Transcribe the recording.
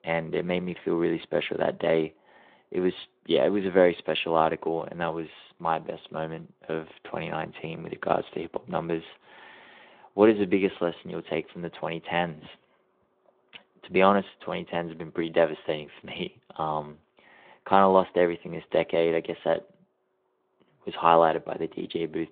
and it made me feel really special that day it was yeah it was a very special article and that was my best moment of 2019 with regards to hip-hop numbers what is the biggest lesson you'll take from the 2010s to be honest the 2010s have been pretty devastating for me um, kind of lost everything this decade i guess that was highlighted by the dj